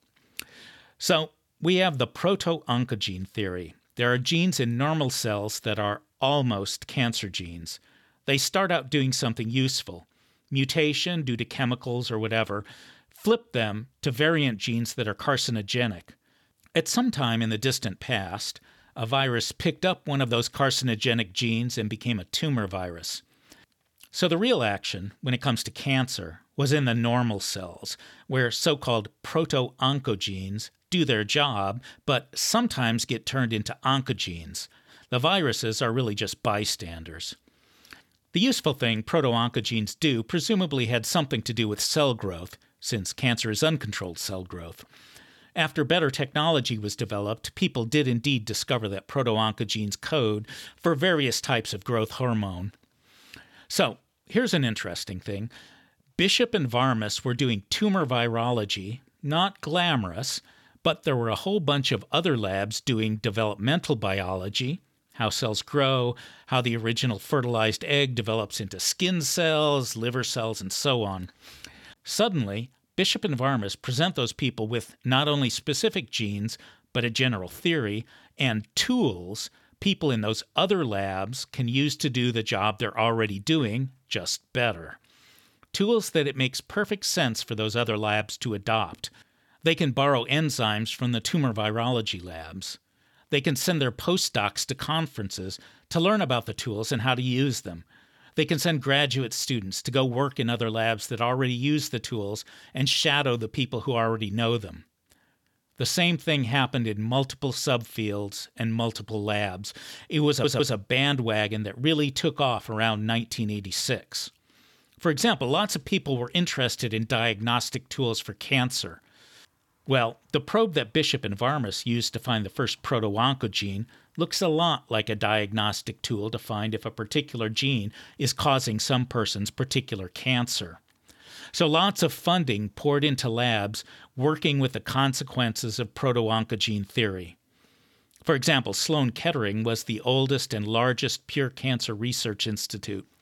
So, we have the proto oncogene theory. There are genes in normal cells that are almost cancer genes. They start out doing something useful mutation due to chemicals or whatever. Flipped them to variant genes that are carcinogenic. At some time in the distant past, a virus picked up one of those carcinogenic genes and became a tumor virus. So the real action, when it comes to cancer, was in the normal cells, where so called proto oncogenes do their job, but sometimes get turned into oncogenes. The viruses are really just bystanders. The useful thing proto oncogenes do presumably had something to do with cell growth. Since cancer is uncontrolled cell growth. After better technology was developed, people did indeed discover that proto oncogenes code for various types of growth hormone. So, here's an interesting thing Bishop and Varmus were doing tumor virology, not glamorous, but there were a whole bunch of other labs doing developmental biology, how cells grow, how the original fertilized egg develops into skin cells, liver cells, and so on. Suddenly, Bishop and Varmus present those people with not only specific genes, but a general theory and tools people in those other labs can use to do the job they're already doing just better. Tools that it makes perfect sense for those other labs to adopt. They can borrow enzymes from the tumor virology labs, they can send their postdocs to conferences to learn about the tools and how to use them. They can send graduate students to go work in other labs that already use the tools and shadow the people who already know them. The same thing happened in multiple subfields and multiple labs. It was a bandwagon that really took off around 1986. For example, lots of people were interested in diagnostic tools for cancer. Well, the probe that Bishop and Varmus used to find the first proto oncogene. Looks a lot like a diagnostic tool to find if a particular gene is causing some person's particular cancer. So lots of funding poured into labs working with the consequences of proto oncogene theory. For example, Sloan Kettering was the oldest and largest pure cancer research institute.